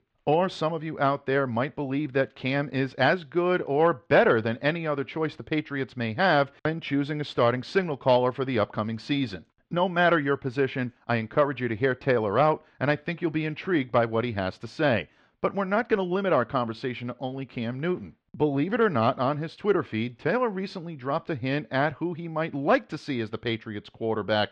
Or, some of you out there might believe that Cam is as good or better than any other choice the Patriots may have when choosing a starting signal caller for the upcoming season. No matter your position, I encourage you to hear Taylor out, and I think you'll be intrigued by what he has to say. But we're not going to limit our conversation to only Cam Newton. Believe it or not, on his Twitter feed, Taylor recently dropped a hint at who he might like to see as the Patriots' quarterback